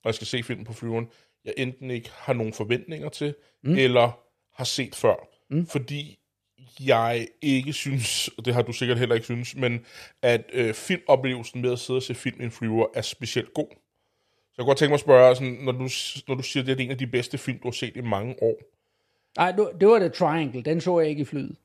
Når jeg skal se filmen på flyveren Jeg enten ikke har nogen forventninger til. Mm. Eller. Har set før. Mm. Fordi jeg ikke synes, og det har du sikkert heller ikke synes, men at øh, filmoplevelsen med at sidde og se film i en flyver er specielt god. Så jeg kunne tænke mig at spørge, dig, når, du, når du siger, at det er en af de bedste film, du har set i mange år. Nej, det var det Triangle. Den så jeg ikke i flyet.